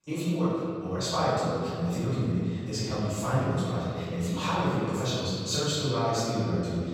If you work or aspire to work in the theater community, this can help you find your next project. And if you hire theater professionals, search the Rise Theater directory